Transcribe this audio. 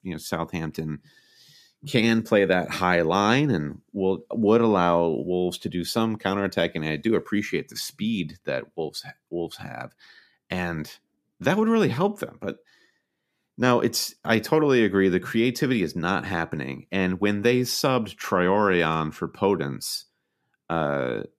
you know Southampton can play that high line and will, would allow wolves to do some attack, and I do appreciate the speed that wolves wolves have and that would really help them but now it's I totally agree the creativity is not happening and when they subbed triorion for potens uh